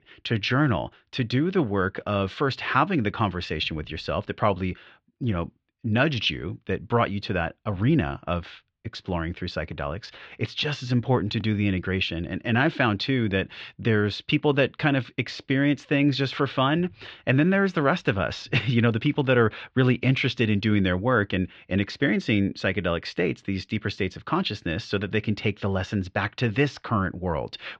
to journal, to do the work. Of first having the conversation with yourself that probably, you know, nudged you, that brought you to that arena of exploring through psychedelics. It's just as important to do the integration. And and I've found too that there's people that kind of experience things just for fun. And then there's the rest of us, you know, the people that are really interested in doing their work and and experiencing psychedelic states, these deeper states of consciousness, so that they can take the lessons back to this current world